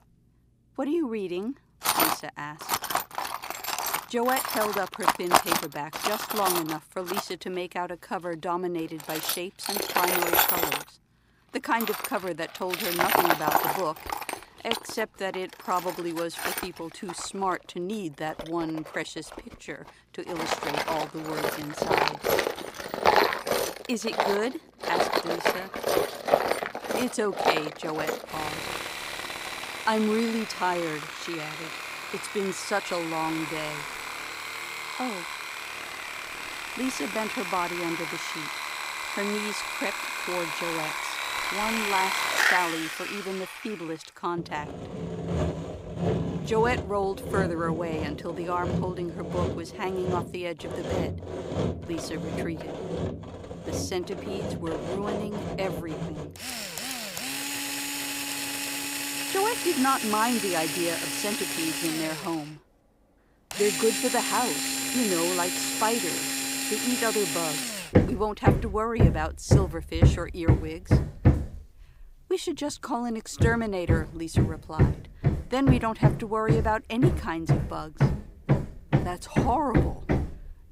"what are you reading?" lisa asked joette held up her thin paperback just long enough for lisa to make out a cover dominated by shapes and primary colors the kind of cover that told her nothing about the book except that it probably was for people too smart to need that one precious picture to illustrate all the words inside "is it good?" asked lisa it's okay, Joette paused. I'm really tired, she added. It's been such a long day. Oh. Lisa bent her body under the sheet. Her knees crept toward Joette's, one last sally for even the feeblest contact. Joette rolled further away until the arm holding her book was hanging off the edge of the bed. Lisa retreated. The centipedes were ruining everything. Joette did not mind the idea of centipedes in their home. "They're good for the house, you know, like spiders; they eat other bugs; we won't have to worry about silverfish or earwigs." "We should just call an exterminator," Lisa replied. "Then we don't have to worry about any kinds of bugs." "That's horrible."